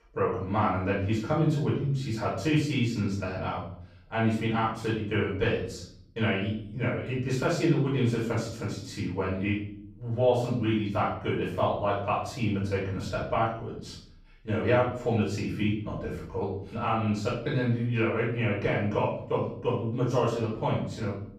a broken man. And then he's coming to Williams; he's had two seasons there now, and he's been absolutely doing bits. You know, he, you know, it, especially in the Williams of twenty twenty two, when it wasn't really that good. It felt like that team had taken a step backwards. You know he outperformed a Tiffy, not difficult, and, uh, and then you know you know again got got got the majority of the points. You know,